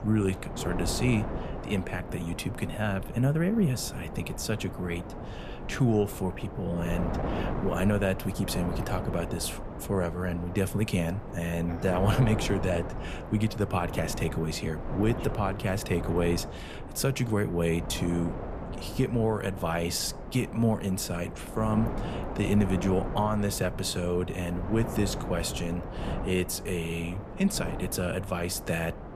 really started to see the impact that youtube can have in other areas i think it's such a great tool for people and well, i know that we keep saying we can talk about this forever and we definitely can and uh-huh. i want to make sure that we get to the podcast takeaways here with sure. the podcast takeaways it's such a great way to get more advice Get more insight from the individual on this episode, and with this question, it's a insight. It's a advice that